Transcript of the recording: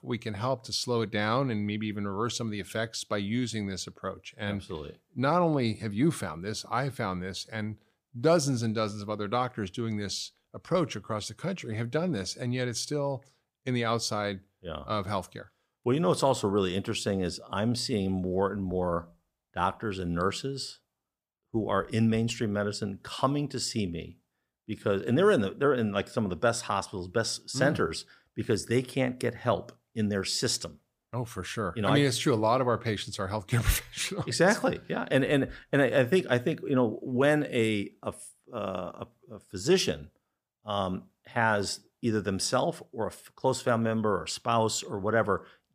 we can help to slow it down and maybe even reverse some of the effects by using this approach. And Absolutely. not only have you found this, I found this, and dozens and dozens of other doctors doing this approach across the country have done this. And yet it's still in the outside yeah. of healthcare. Well, you know, what's also really interesting. Is I'm seeing more and more doctors and nurses who are in mainstream medicine coming to see me because, and they're in the, they're in like some of the best hospitals, best centers mm. because they can't get help in their system. Oh, for sure. You know, I mean, I, it's true. A lot of our patients are healthcare professionals. Exactly. Yeah, and and and I think I think you know when a a a, a physician um, has either themselves or a close family member or spouse or whatever.